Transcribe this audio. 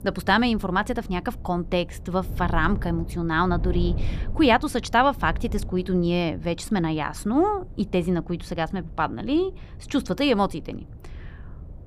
да поставяме информацията в някакъв контекст, в рамка емоционална дори, която съчетава фактите, с които ние вече сме наясно и тези, на които сега сме попаднали, с чувствата и емоциите ни.